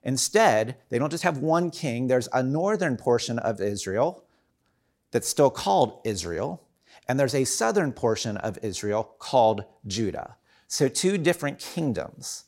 Instead, they don't just have one king, there's a northern portion of Israel that's still called Israel. And there's a southern portion of Israel called Judah. So, two different kingdoms.